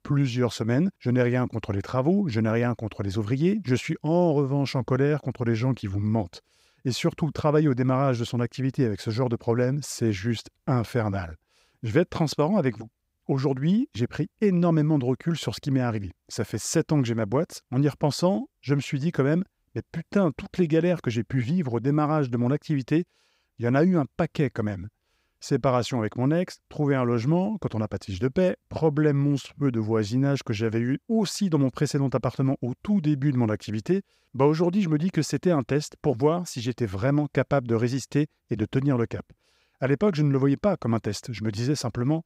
plusieurs semaines. Je n'ai rien contre les travaux, je n'ai rien contre les ouvriers, je suis en revanche en colère contre les gens qui vous mentent. Et surtout, travailler au démarrage de son activité avec ce genre de problème, c'est juste infernal. Je vais être transparent avec vous. Aujourd'hui, j'ai pris énormément de recul sur ce qui m'est arrivé. Ça fait 7 ans que j'ai ma boîte. En y repensant, je me suis dit quand même, mais putain, toutes les galères que j'ai pu vivre au démarrage de mon activité, il y en a eu un paquet quand même. Séparation avec mon ex, trouver un logement quand on n'a pas de fiche de paix, problème monstrueux de voisinage que j'avais eu aussi dans mon précédent appartement au tout début de mon activité, bah aujourd'hui, je me dis que c'était un test pour voir si j'étais vraiment capable de résister et de tenir le cap. A l'époque, je ne le voyais pas comme un test. Je me disais simplement